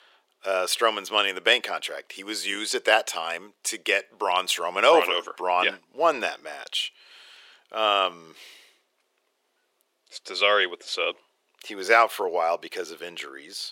uh, Strowman's money in the bank contract. He was used at that time to get Braun Strowman over. Braun, over. Braun yeah. won that match. Um, Stazari with the sub. He was out for a while because of injuries.